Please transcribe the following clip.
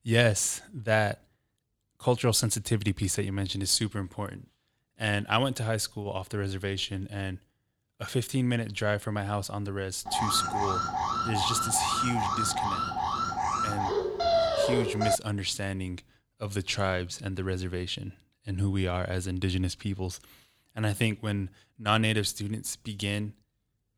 Yes, that cultural sensitivity piece that you mentioned is super important. And I went to high school off the reservation, and a 15 minute drive from my house on the res to school, there's just this huge disconnect. And there's a huge misunderstanding of the tribes and the reservation and who we are as indigenous peoples. And I think when non native students begin